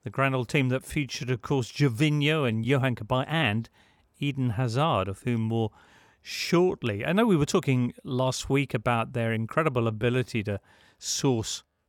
the Grand Old team that featured, of course, Javinho and Johan Kabay and Eden Hazard, of whom more shortly. I know we were talking last week about their incredible ability to source